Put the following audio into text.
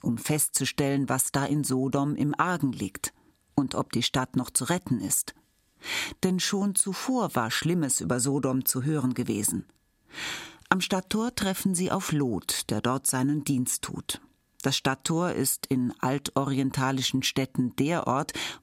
um festzustellen, was da in Sodom im Argen liegt und ob die Stadt noch zu retten ist. Denn schon zuvor war Schlimmes über Sodom zu hören gewesen. Am Stadttor treffen sie auf Lot, der dort seinen Dienst tut. Das Stadttor ist in altorientalischen Städten der Ort,